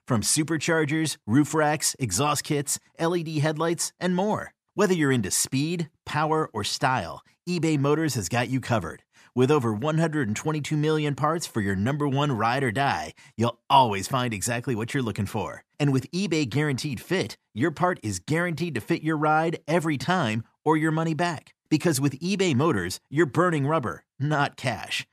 from superchargers, roof racks, exhaust kits, LED headlights, and more. Whether you're into speed, Power or style, eBay Motors has got you covered. With over 122 million parts for your number one ride or die, you'll always find exactly what you're looking for. And with eBay Guaranteed Fit, your part is guaranteed to fit your ride every time or your money back. Because with eBay Motors, you're burning rubber, not cash.